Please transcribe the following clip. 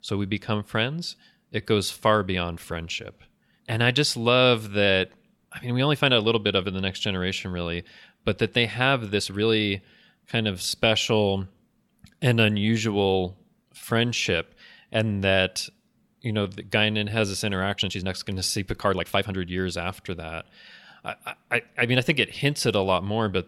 so we become friends it goes far beyond friendship and i just love that i mean we only find out a little bit of it in the next generation really but that they have this really kind of special and unusual friendship and that you know the guy has this interaction she's next going to see picard like 500 years after that I, I i mean i think it hints at a lot more